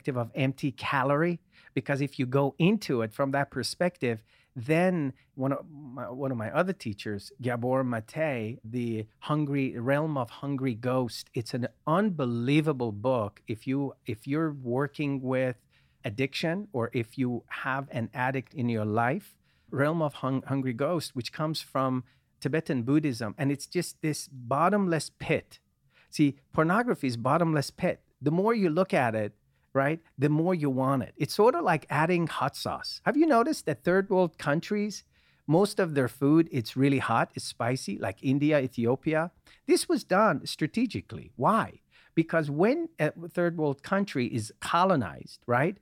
of empty calorie. Because if you go into it from that perspective... Then one of, my, one of my other teachers, Gabor Mate, the Hungry Realm of Hungry Ghost. It's an unbelievable book. If you if you're working with addiction or if you have an addict in your life, Realm of Hungry Ghost, which comes from Tibetan Buddhism, and it's just this bottomless pit. See, pornography is bottomless pit. The more you look at it right the more you want it it's sort of like adding hot sauce have you noticed that third world countries most of their food it's really hot it's spicy like india ethiopia this was done strategically why because when a third world country is colonized right